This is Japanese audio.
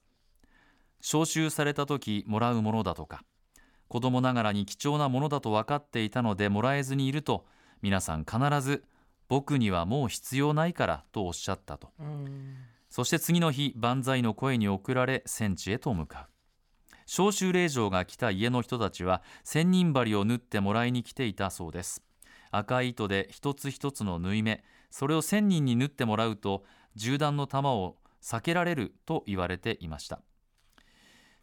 招集された時もらうものだとか子供ながらに貴重なものだと分かっていたのでもらえずにいると皆さん必ず「僕にはもう必要ないから」とおっしゃったと、うん、そして次の日万歳の声に送られ戦地へと向かう招集令状が来た家の人たちは千人針を縫ってもらいに来ていたそうです赤い糸で一つ一つの縫い目それを千人に縫ってもらうと銃弾の弾を避けられると言われていました